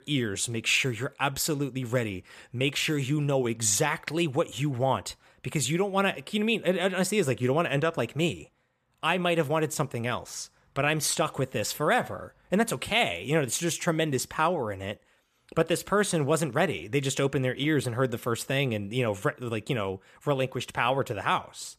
ears, make sure you're absolutely ready. Make sure you know exactly what you want, because you don't want to. You know what I mean and honestly, is like you don't want to end up like me. I might have wanted something else, but I'm stuck with this forever, and that's okay. You know, it's just tremendous power in it. But this person wasn't ready. They just opened their ears and heard the first thing and, you know, re- like, you know, relinquished power to the house.